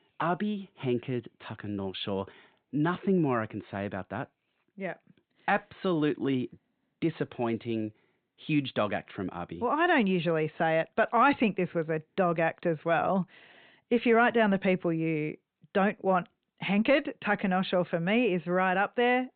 abby hankered Takanoshaw. nothing more i can say about that yeah absolutely disappointing huge dog act from abby well i don't usually say it but i think this was a dog act as well if you write down the people you don't want hankered Takanoshaw for me is right up there